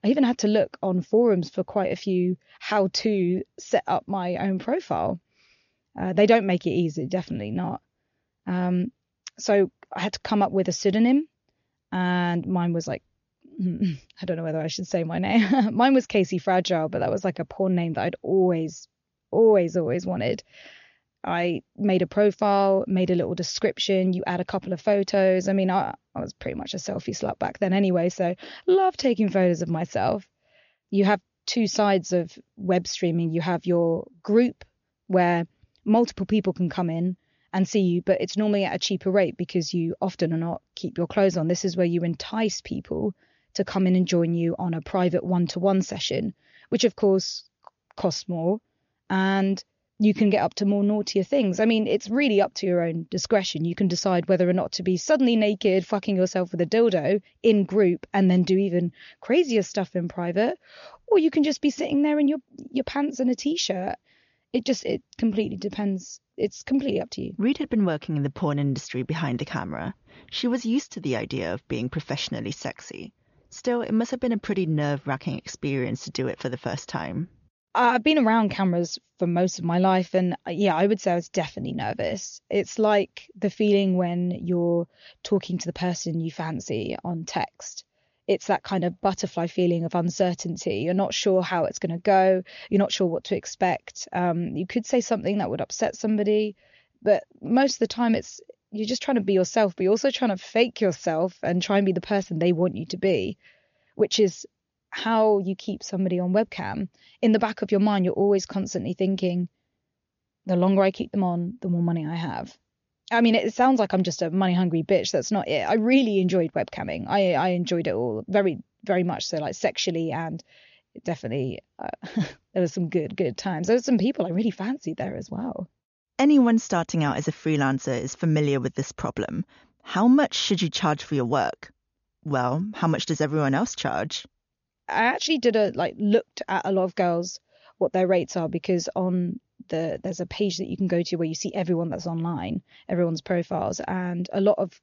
I even had to look on forums for quite a few how to set up my own profile. Uh, they don't make it easy definitely not um, so i had to come up with a pseudonym and mine was like i don't know whether i should say my name mine was casey fragile but that was like a porn name that i'd always always always wanted i made a profile made a little description you add a couple of photos i mean i, I was pretty much a selfie slut back then anyway so love taking photos of myself you have two sides of web streaming you have your group where Multiple people can come in and see you, but it's normally at a cheaper rate because you often are not keep your clothes on. This is where you entice people to come in and join you on a private one to one session, which of course costs more, and you can get up to more naughtier things. I mean, it's really up to your own discretion. You can decide whether or not to be suddenly naked, fucking yourself with a dildo in group, and then do even crazier stuff in private, or you can just be sitting there in your your pants and a t shirt. It just it completely depends. It's completely up to you. Reed had been working in the porn industry behind the camera. She was used to the idea of being professionally sexy. Still, it must have been a pretty nerve wracking experience to do it for the first time. I've been around cameras for most of my life, and yeah, I would say I was definitely nervous. It's like the feeling when you're talking to the person you fancy on text it's that kind of butterfly feeling of uncertainty you're not sure how it's going to go you're not sure what to expect um, you could say something that would upset somebody but most of the time it's you're just trying to be yourself but you're also trying to fake yourself and try and be the person they want you to be which is how you keep somebody on webcam in the back of your mind you're always constantly thinking the longer i keep them on the more money i have I mean, it sounds like I'm just a money-hungry bitch. That's not it. I really enjoyed webcamming. I I enjoyed it all very very much. So like sexually and definitely, uh, there were some good good times. There were some people I really fancied there as well. Anyone starting out as a freelancer is familiar with this problem. How much should you charge for your work? Well, how much does everyone else charge? I actually did a like looked at a lot of girls what their rates are because on. The, there's a page that you can go to where you see everyone that's online, everyone's profiles. And a lot of